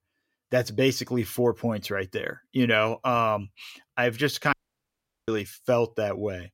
That's basically four points right there. You know, um, I've just kind really felt that way.